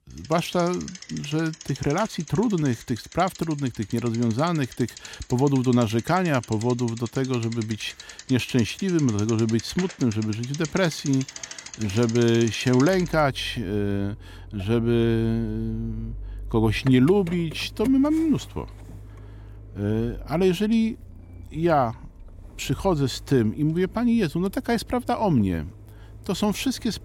Zwłaszcza, że tych relacji trudnych, tych spraw trudnych, tych nierozwiązanych, tych powodów do narzekania, powodów do tego, żeby być nieszczęśliwym, do tego, żeby być smutnym, żeby żyć w depresji, żeby się lękać, żeby kogoś nie lubić, to my mamy mnóstwo. Ale jeżeli ja przychodzę z tym i mówię Pani Jezu, no taka jest prawda o mnie. To są wszystkie